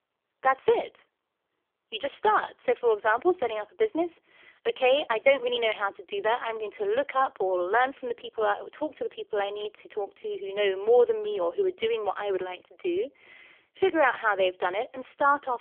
that's it you just start so for example setting up a business okay i don't really know how to do that i'm going to look up or learn from the people i talk to the people i need to talk to who know more than me or who are doing what i would like to do figure out how they've done it and start